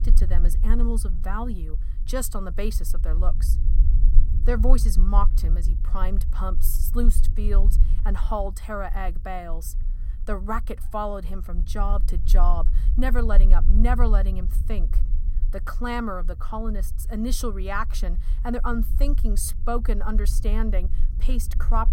to them as animals of value just on the basis of their looks their voices mocked him as he primed pumps sluiced fields and hauled terra ag bales the racket followed him from job to job never letting up never letting him think the clamor of the colonists initial reaction and their unthinking spoken understanding paced crop